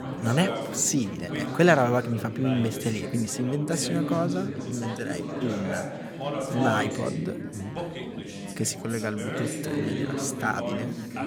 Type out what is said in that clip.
Non è possibile. È quella è la roba che mi fa più imbestialire. Quindi, se inventassi una cosa, inventerei un, un iPod mm. che si collega al Bluetooth in maniera stabile